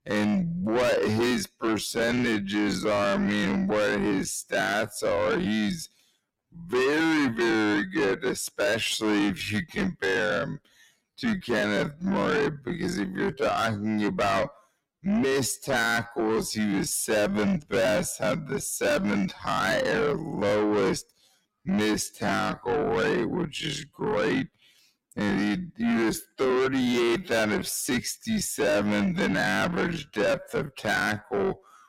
and what his percentages are. I mean, what his stats are. He's very, very good, especially if you compare him to Kenneth Murray. Because if you're talking about missed tackles, he was seventh best, had the seventh highest or lowest missed tackle rate, which is great. And he, he was 38th out of 67th in average depth of tackle,